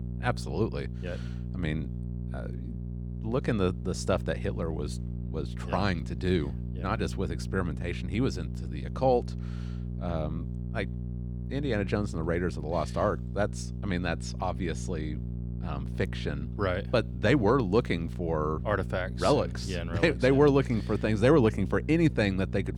absolutely. Yeah, I mean, uh, look in the, the stuff that Hitler was, was trying yeah. to do. Yeah. Not just with experimentation, he was into the occult. Um, I. Like, Indiana Jones and the Raiders of the Lost Ark, that's, I mean, that's obviously um, fiction. Right. But they were looking for artifacts, relics. And, yeah. And relics, they they yeah. were looking for things. They were looking for anything that they